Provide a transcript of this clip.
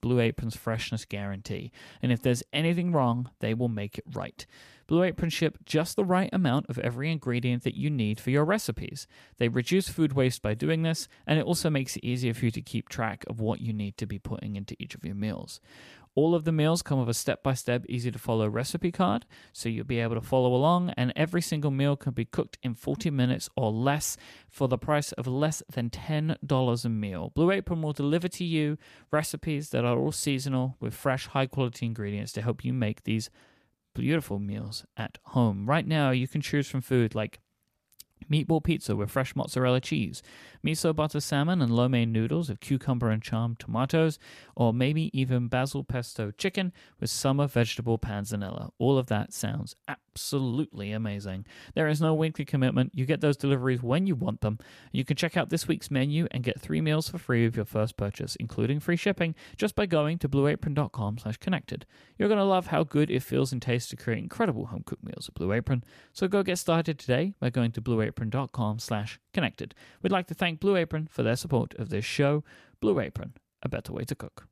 Blue Apron's freshness guarantee. And if there's anything wrong, they will make it right. Blue Apron ship just the right amount of every ingredient that you need for your recipes. They reduce food waste by doing this, and it also makes it easier for you to keep track of what you need to be putting into each of your meals. All of the meals come with a step by step, easy to follow recipe card, so you'll be able to follow along, and every single meal can be cooked in 40 minutes or less for the price of less than $10 a meal. Blue Apron will deliver to you recipes that are all seasonal with fresh, high quality ingredients to help you make these beautiful meals at home right now you can choose from food like meatball pizza with fresh mozzarella cheese miso butter salmon and lo mein noodles of cucumber and charmed tomatoes or maybe even basil pesto chicken with summer vegetable panzanella all of that sounds Absolutely amazing! There is no weekly commitment. You get those deliveries when you want them. You can check out this week's menu and get three meals for free with your first purchase, including free shipping, just by going to blueapron.com/connected. You're going to love how good it feels and tastes to create incredible home cooked meals at Blue Apron. So go get started today by going to blueapron.com/connected. We'd like to thank Blue Apron for their support of this show. Blue Apron: A better way to cook.